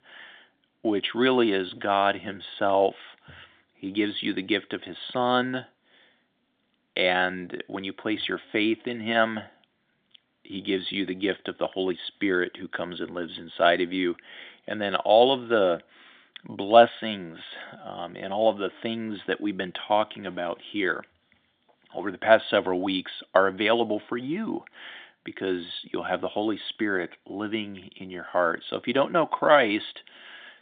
which really is God Himself. He gives you the gift of His Son. And when you place your faith in him, he gives you the gift of the Holy Spirit who comes and lives inside of you. And then all of the blessings um, and all of the things that we've been talking about here over the past several weeks are available for you because you'll have the Holy Spirit living in your heart. So if you don't know Christ,